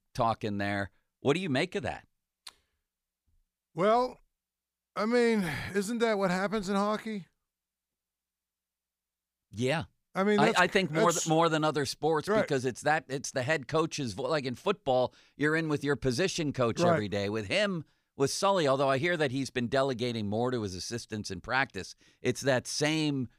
talking there. What do you make of that? Well, I mean, isn't that what happens in hockey? Yeah. I mean I, I think more th- more than other sports right. because it's that it's the head coach's vo- like in football you're in with your position coach right. every day with him with Sully although I hear that he's been delegating more to his assistants in practice it's that same